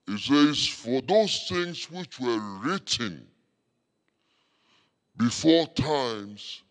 says for those things which were written before times